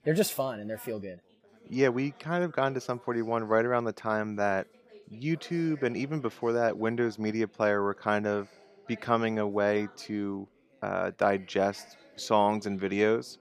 they're just fun and they're feel good yeah we kind of got into some 41 right around the time that youtube and even before that windows media player were kind of becoming a way to uh, digest songs and videos